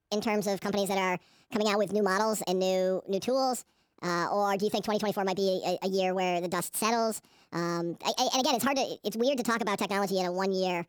In terms of companies that are coming out with new models and new new tools, uh, or do you think 2024 might be a, a year where the dust settles? Um, I, I, and again, it's hard to it's weird to talk about technology in a one year